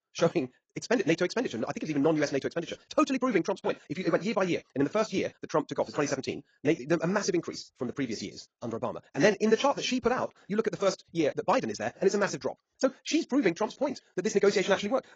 Showing NATO expenditure, I think it was even non u s nato expenditure totally proving trump 's point if you it went year by year and in the first year that Trump took off as two thousand and seventeen a massive increase from the previous years under obama and then in the chart that she put out, you look at the first year that Biden is there, and it 's a massive drop so she 's proving trump 's point that this negotiation actually worked